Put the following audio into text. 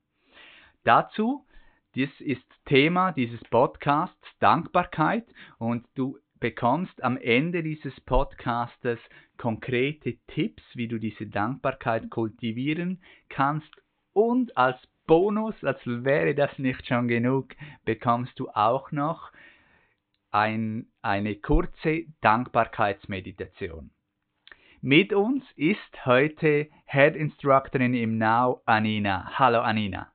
Dazu, das ist Thema dieses Podcasts, Dankbarkeit und du bekommst am Ende dieses Podcasts konkrete Tipps, wie du diese Dankbarkeit kultivieren kannst. Und als Bonus, als wäre das nicht schon genug, bekommst du auch noch ein, eine kurze Dankbarkeitsmeditation. Mit uns ist heute Head Instructorin im Now Anina. Hallo Anina.